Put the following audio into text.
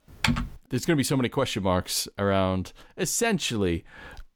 there's going to be so many question marks around essentially